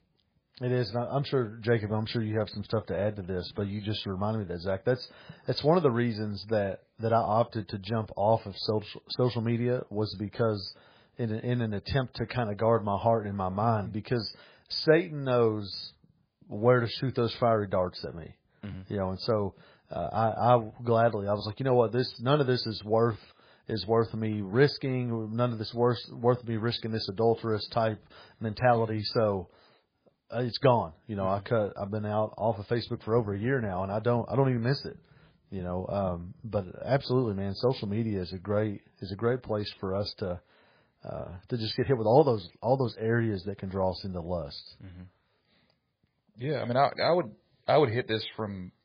It is, and I'm sure Jacob. I'm sure you have some stuff to add to this, but you just reminded me that Zach. That's, that's one of the reasons that, that I opted to jump off of social social media was because, in a, in an attempt to kind of guard my heart and my mind, because Satan knows where to shoot those fiery darts at me, mm-hmm. you know. And so uh, I, I gladly, I was like, you know what? This none of this is worth is worth me risking. None of this worth worth me risking this adulterous type mentality. Mm-hmm. So. It's gone, you know. Mm -hmm. I cut. I've been out off of Facebook for over a year now, and I don't. I don't even miss it, you know. Um, But absolutely, man, social media is a great is a great place for us to uh, to just get hit with all those all those areas that can draw us into lust. Mm -hmm. Yeah, I mean, I I would I would hit this from